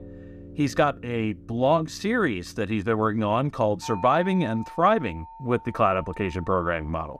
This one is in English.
He's got a blog series that he's been working on called Surviving and Thriving with the Cloud Application Programming Model.